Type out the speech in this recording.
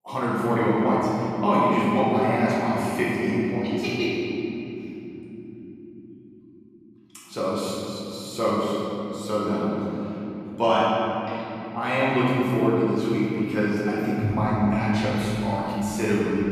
hundred and forty one points. Oh, you just whooped my ass by fifty eight points. So so so dumb, but I am looking forward to this week because I think my matchups are considerably